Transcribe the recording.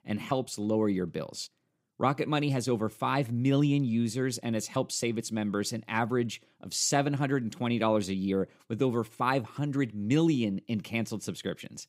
and helps lower your bills. Rocket Money has over five million users and has helped save its members an average of seven hundred and twenty dollars a year, with over five hundred million in canceled subscriptions.